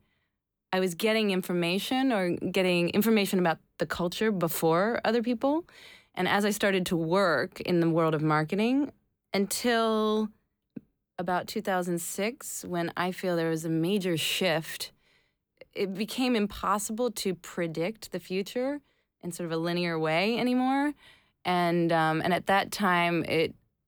I was getting information or getting information about the culture before other people. And as I started to work in the world of marketing until about 2006, when I feel there was a major shift. It became impossible to predict the future in sort of a linear way anymore, and um, and at that time it